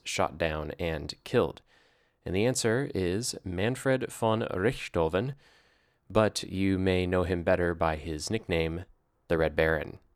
shot down and killed? And the answer is Manfred von Richthofen, but you may know him better by his nickname, the Red Baron.